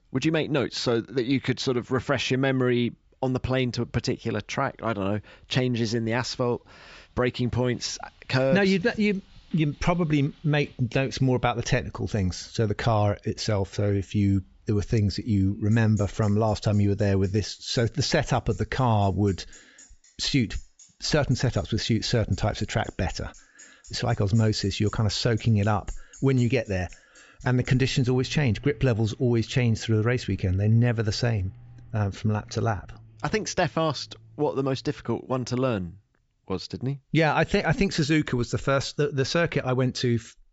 Would you make notes so that you could sort of refresh your memory on the plane to a particular track? I don't know changes in the asphalt. Breaking points, curves. No, you'd, you you'd probably make notes more about the technical things. So, the car itself. So, if you, there were things that you remember from last time you were there with this. So, the setup of the car would suit certain setups, would suit certain types of track better. It's like osmosis. You're kind of soaking it up when you get there. And the conditions always change. Grip levels always change through the race weekend. They're never the same um, from lap to lap. I think Steph asked what the most difficult one to learn was didn't he yeah i think i think suzuka was the first the, the circuit i went to f-